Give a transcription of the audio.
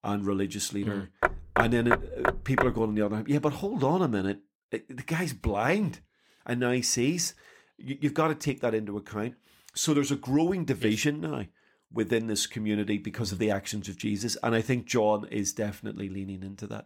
and religious leader. Mm-hmm. And then it, uh, people are going on the other hand, yeah, but hold on a minute. It, the guy's blind and now he sees. You, you've got to take that into account. So there's a growing division now within this community because of the actions of Jesus. And I think John is definitely leaning into that.